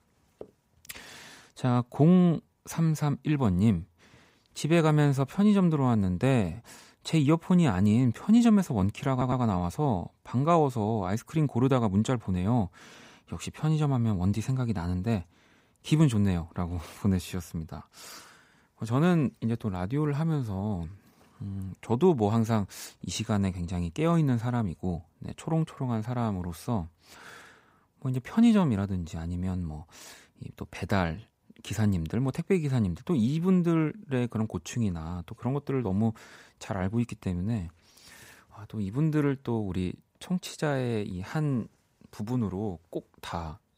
자, 0331번 님 집에 가면서 편의점 들어왔는데 제 이어폰이 아닌 편의점에서 원키라가 나와서 반가워서 아이스크림 고르다가 문자 를 보내요. 역시 편의점 하면 원디 생각이 나는데 기분 좋네요. 라고 보내주셨습니다. 저는 이제 또 라디오를 하면서 저도 뭐 항상 이 시간에 굉장히 깨어 있는 사람이고 초롱초롱한 사람으로서 뭐 이제 편의점이라든지 아니면 뭐또 배달 기사님들, 뭐 택배기사님들, 또 이분들의 그런 고충이나 또 그런 것들을 너무 잘 알고 있기 때문에 또 이분들을 또 우리 청취자의 이한 부분으로 꼭다